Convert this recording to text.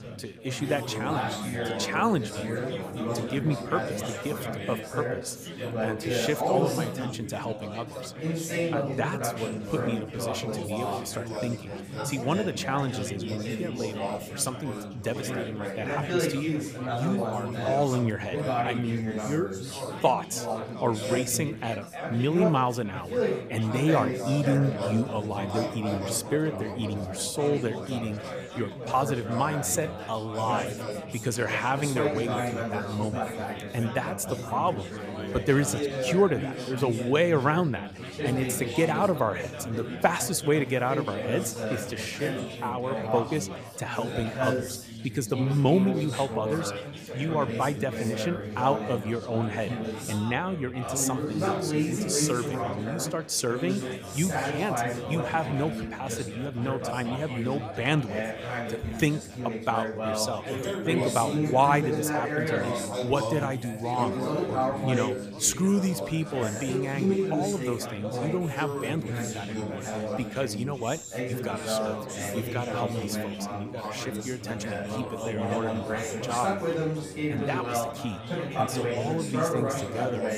to issue that challenge, to challenge me, to give me purpose, the gift of purpose, and to shift all of my attention to helping others. Uh, that's what put me in a position to be able to start thinking. See, one of the challenges is when you get laid off or something devastating like that happens to you, you are all in your head. I mean, your thoughts are racing at a Million miles an hour, and they are eating you alive. They're eating your spirit, they're eating your soul, they're eating your positive mindset alive because they're having their way with you at that moment. And that's the problem. But there is a cure to that. There's a way around that, and it's to get out of our heads. And the fastest way to get out of our heads is to shift our focus to helping others because the moment you help others, you are by definition out of your own head. And now you're into something else. You're into serving. And when you start serving, you can't, you have no capacity, you have no time, you have no bandwidth to think about yourself and to think about why did this happen to me? What did I do wrong? Or, you know, screw these people and being angry, all of those things. You don't have bandwidth for that anymore because you know what? You've got to serve, you've got to help these folks, and you got to shift your attention and keep it there in order to do a good job. And that was the key. And so, all of these things together